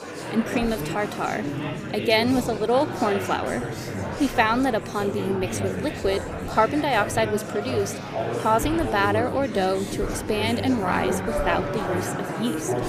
And cream of tartar, again with a little corn flour, he found that upon being mixed with liquid, carbon dioxide was produced, causing the batter or dough to expand and rise without the use of yeast.